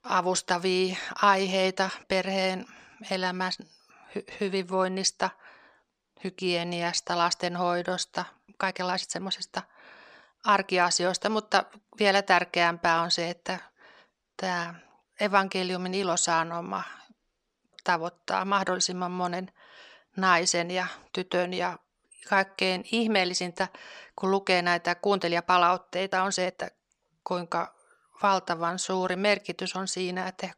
avustavia aiheita perheen elämän hy- hyvinvoinnista, hygieniasta, lastenhoidosta, kaikenlaisista semmoisista arkiasioista, mutta vielä tärkeämpää on se, että tämä evankeliumin ilosanoma tavoittaa mahdollisimman monen naisen ja tytön. Ja kaikkein ihmeellisintä, kun lukee näitä kuuntelijapalautteita, on se, että kuinka valtavan suuri merkitys on siinä, että